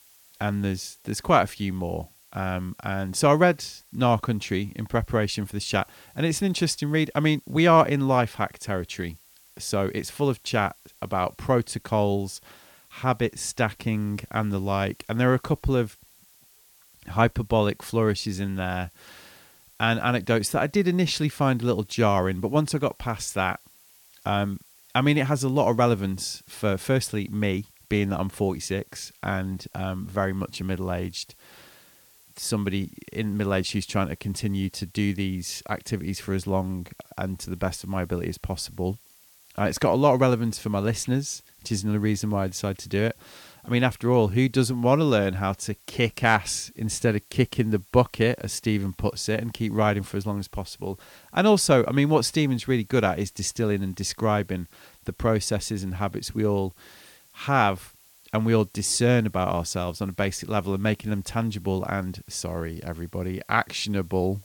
And there's there's quite a few more. Um, and so I read Nar Country in preparation for the chat, and it's an interesting read. I mean, we are in life hack territory, so it's full of chat about protocols, habit stacking, and the like, and there are a couple of hyperbolic flourishes in there. And anecdotes that I did initially find a little jarring, but once I got past that, um, I mean, it has a lot of relevance for, firstly, me being that I'm 46 and um, very much a middle aged, somebody in middle age who's trying to continue to do these activities for as long and to the best of my ability as possible. Uh, it's got a lot of relevance for my listeners, which is another reason why I decided to do it. I mean, after all, who doesn't want to learn how to kick ass instead of kicking the bucket, as Stephen puts it, and keep riding for as long as possible? And also, I mean, what Steven's really good at is distilling and describing the processes and habits we all have and we all discern about ourselves on a basic level and making them tangible and sorry, everybody, actionable